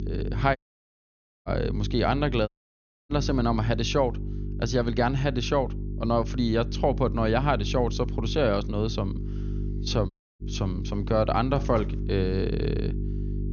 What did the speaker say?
hej, øh, måske andre glade. handler simpelthen om at have det sjovt. Altså jeg vil gerne have det sjovt. Og når, fordi jeg tror på, at når jeg har det sjovt, så producerer jeg også noget, som, som, som, som gør, at andre folk... Øh,